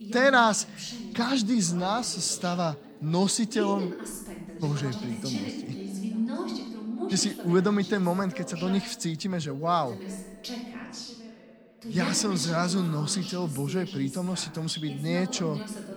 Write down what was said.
teraz každý z nás stáva nositeľom Božej prítomnosti. Chcete si uvedomiť ten moment, keď sa do nich vcítime, že wow, ja som zrazu nositeľ Božej prítomnosti, to musí byť niečo